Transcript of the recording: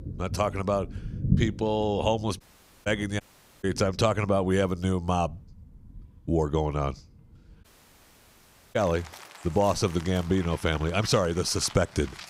not talking about people, homeless begging you streets. I'm talking about we have a new mob war going on. Kelly, the boss of the Gambino family, I'm sorry, the suspected